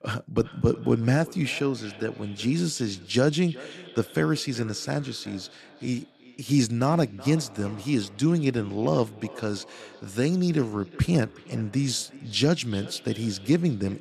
Uh, But but what Matthew shows is that when Jesus is judging the Pharisees and the Sadducees, he he's not against them. He is doing it in love because they need to repent. And these judgments that he's giving them